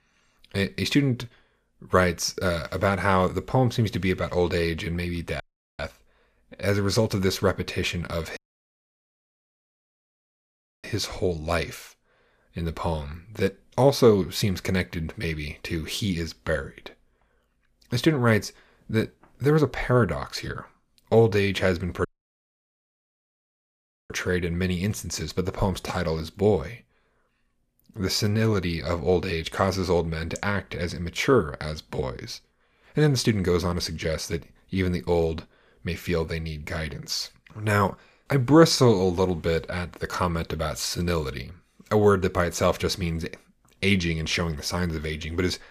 A, a student writes uh, about how the poem seems to be about old age and maybe death as a result of this repetition of his whole life in the poem that also seems connected maybe to he is buried. The student writes that there is a paradox here. Old age has been portrayed in many instances, but the poem's title is Boy. The senility of old age causes old men to act as immature as boys. And then the student goes on to suggest that even the old may feel they need guidance. Now, I bristle a little bit at the comment about senility, a word that by itself just means aging and showing the signs of aging, but is